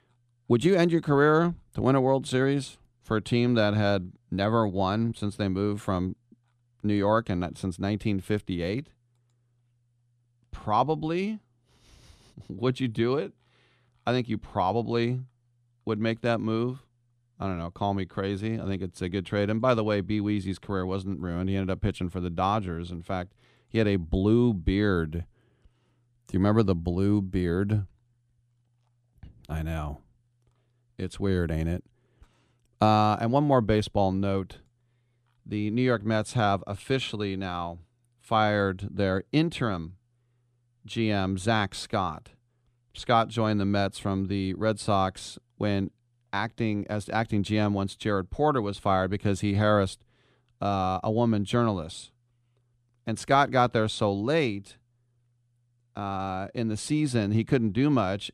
Would you end your career to win a World Series? For a team that had never won since they moved from New York and that since 1958, probably would you do it? I think you probably would make that move. I don't know. Call me crazy. I think it's a good trade. And by the way, B. Weezy's career wasn't ruined. He ended up pitching for the Dodgers. In fact, he had a blue beard. Do you remember the blue beard? I know. It's weird, ain't it? Uh, and one more baseball note. The New York Mets have officially now fired their interim GM, Zach Scott. Scott joined the Mets from the Red Sox when acting as acting GM once Jared Porter was fired because he harassed uh, a woman journalist. And Scott got there so late. Uh, in the season, he couldn't do much,